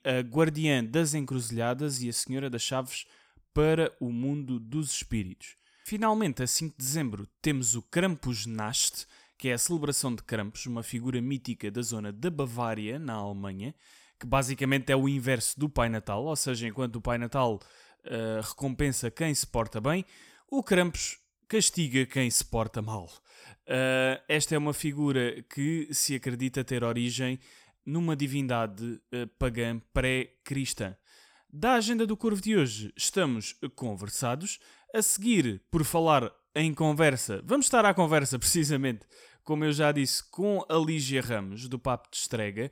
a guardiã das encruzilhadas e a senhora das chaves para o mundo dos espíritos. Finalmente, a 5 de dezembro, temos o Krampusnacht, que é a celebração de Krampus, uma figura mítica da zona da Bavária, na Alemanha, que basicamente é o inverso do Pai Natal, ou seja, enquanto o Pai Natal uh, recompensa quem se porta bem, o Krampus castiga quem se porta mal. Uh, esta é uma figura que se acredita ter origem numa divindade uh, pagã pré cristã Da agenda do Corvo de hoje, estamos conversados, a seguir por falar em conversa, vamos estar à conversa, precisamente, como eu já disse, com a Lígia Ramos, do Papo de Estrega